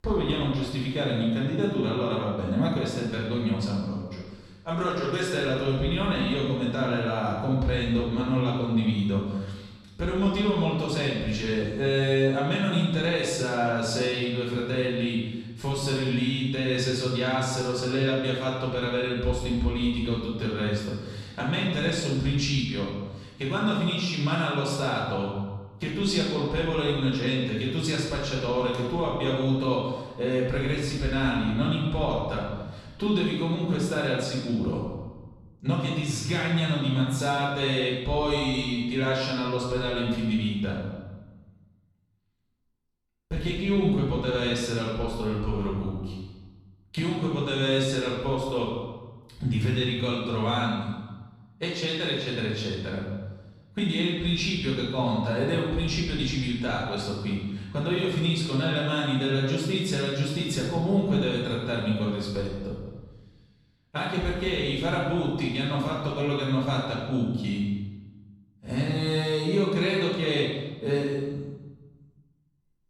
poi vogliamo giustificare ogni candidatura, allora va bene, ma questa è vergognosa. Ambrogio. Ambrogio, questa è la tua opinione. Io come tale la comprendo ma non la condivido. Per un motivo molto semplice eh, a me non interessa se i due fratelli fossero in lite, se sodiassero, se lei l'abbia fatto per avere il posto in politica o tutto il resto. A me interessa un principio. Che quando finisci in mano allo Stato, che tu sia colpevole o innocente, che tu sia spacciatore, che tu abbia avuto eh, pregressi penali, non importa. Tu devi comunque stare al sicuro. No che ti sgagnano di mazzate e poi ti lasciano all'ospedale in fin di vita. Perché chiunque poteva essere al posto del povero Cucchi. Chiunque poteva essere al posto di Federico Aldrovandi. Eccetera, eccetera, eccetera. Quindi è il principio che conta ed è un principio di civiltà questo qui. Quando io finisco nelle mani della giustizia, la giustizia comunque deve trattarmi con rispetto anche perché i farabutti che hanno fatto quello che hanno fatto a Cucchi eh, io credo che